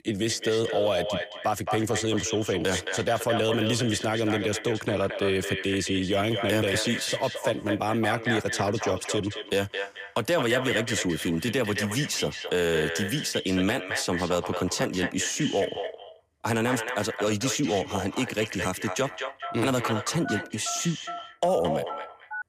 et vist sted over, at de bare fik penge for at sidde på sofaen. Ja. Så derfor lavede man, ligesom vi snakkede om den der ståknaller, øh, det for i Jørgen den anden ja, dag, så opfandt man bare mærkelige retardo til dem. Ja. Og der, hvor jeg bliver rigtig sur i filmen, det er der, hvor de viser, øh, de viser en mand, som har været på kontanthjælp i syv år. Og, han er altså, i de syv år har han ikke rigtig haft et job. Mm. Han har været kontanthjælp i syv år, mand.